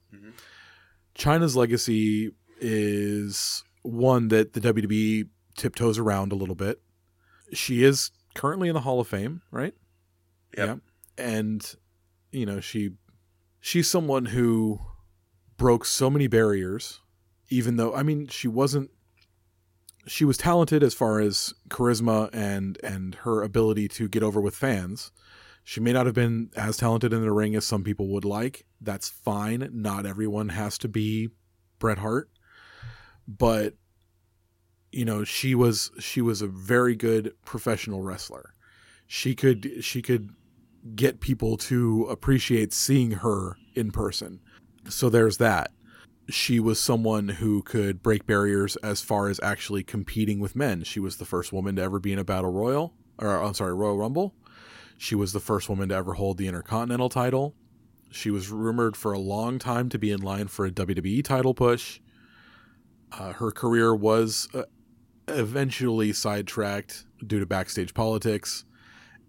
China's legacy is one that the wwe tiptoes around a little bit she is currently in the hall of fame right yep. yeah and you know she she's someone who broke so many barriers even though i mean she wasn't she was talented as far as charisma and and her ability to get over with fans she may not have been as talented in the ring as some people would like that's fine not everyone has to be bret hart but you know, she was she was a very good professional wrestler. She could she could get people to appreciate seeing her in person. So there's that. She was someone who could break barriers as far as actually competing with men. She was the first woman to ever be in a battle royal or I'm sorry, Royal Rumble. She was the first woman to ever hold the Intercontinental title. She was rumored for a long time to be in line for a WWE title push. Uh, her career was uh, eventually sidetracked due to backstage politics,